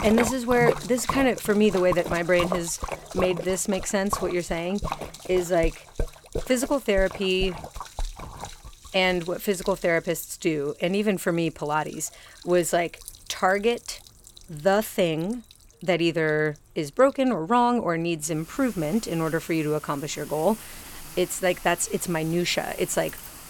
And this is where this is kind of, for me, the way that my brain has made this make sense, what you're saying, is like physical therapy and what physical therapists do. And even for me, Pilates was like, target the thing that either is broken or wrong or needs improvement in order for you to accomplish your goal. It's like that's it's minutia. It's like